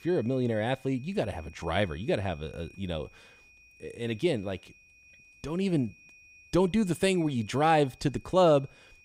you're a millionaire athlete, you got to have a driver. You got to have a, a you know. And again, like, don't even don't do the thing where you drive to the club.